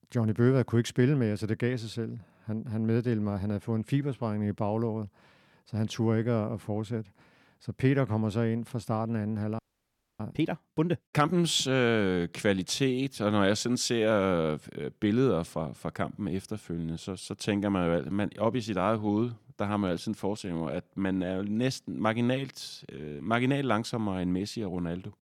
Johnny Bøver kunne ikke spille med, så det gav sig selv. Han, han meddelte mig, at han havde fået en fibersprængning i baglåret, så han turde ikke at, at, fortsætte. Så Peter kommer så ind fra starten af anden halvleg. Peter Bunde. Kampens øh, kvalitet, og når jeg sådan ser øh, billeder fra, fra, kampen efterfølgende, så, så tænker man jo alt. Man, op i sit eget hoved, der har man jo altid en at man er jo næsten marginalt, øh, marginalt langsommere end Messi og Ronaldo.